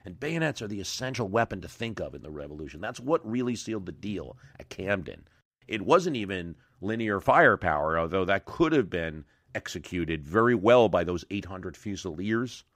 and bayonets are the essential weapon to think of in the revolution. That's what really sealed the deal at Camden. It wasn't even linear firepower, although that could have been executed very well by those eight hundred fusiliers.